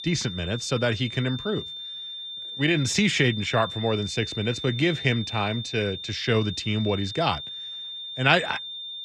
decent minutes, so that he can improve. We didn't see Shaden Sharp for more than six minutes, but give him time to to show the team what he's got. And I,